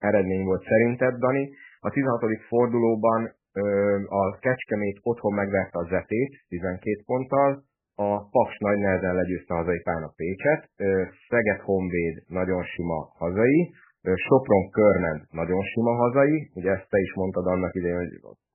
eredmény volt szerinted, Dani? A 16. fordulóban a Kecskemét otthon megverte a Zetét 12 ponttal, a Paks nagy nehezen legyőzte a hazai pályán Pécset, Szeged Honvéd nagyon sima hazai, Sopron körment nagyon sima hazai, ugye ezt te is mondtad annak idején, hogy